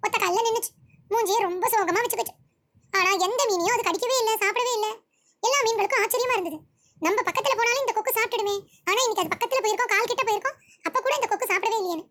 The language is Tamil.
ஒத்த காலில் நின்றுச்சு மூஞ்சியை ரொம்ப சோகமாக வச்சுக்கிச்சு ஆனால் எந்த மீனையும் அது கடிக்கவே இல்லை சாப்பிடவே இல்லை எல்லா மீன்களுக்கும் ஆச்சரியமாக இருந்தது நம்ம பக்கத்தில் போனாலும் இந்த கொக்கு சாப்பிட்டுடுமே ஆனால் இன்னைக்கு அது பக்கத்தில் போயிருக்கோம் கால் கிட்ட போயிருக்கோம் அப்போ கூட இந்த கொக்கு சாப்பிடவே